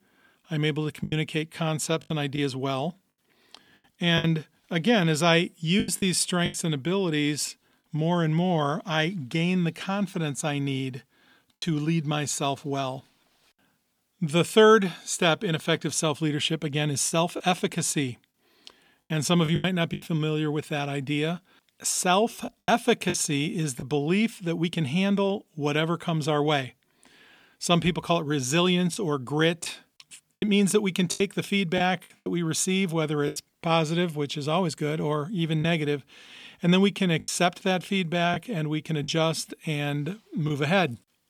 I'm able to communicate concepts and ideas well. And again, as I use these strengths and abilities more and more, I gain the confidence I need to lead myself well. The third step in effective self leadership, again, is self efficacy. And some of you might not be familiar with that idea. Self efficacy is the belief that we can handle whatever comes our way. Some people call it resilience or grit. It means that we can take the feedback that we receive, whether it's positive, which is always good, or even negative, and then we can accept that feedback and we can adjust and move ahead.